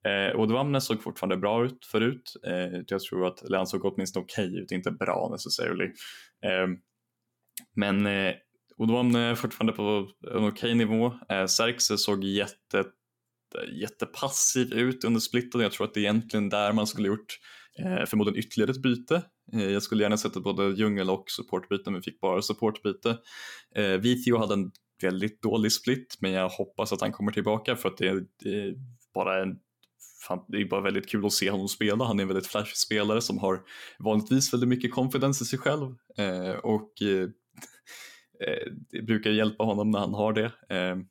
Eh, Odd såg fortfarande bra ut förut. Eh, jag tror att... Lens såg åtminstone okej okay ut, inte bra necessarily. Eh, men eh, Odd är fortfarande på en okej okay nivå. Serx eh, såg jätte jättepassiv ut under splitten. Jag tror att det är egentligen där man skulle gjort eh, förmodligen ytterligare ett byte. Eh, jag skulle gärna sett både djungel och supportbyte men fick bara supportbyte. Eh, Vito hade en väldigt dålig split men jag hoppas att han kommer tillbaka för att det är, det är, bara, en, fan, det är bara väldigt kul att se honom spela. Han är en väldigt flash spelare som har vanligtvis väldigt mycket confidence i sig själv eh, och det eh, eh, brukar hjälpa honom när han har det. Eh,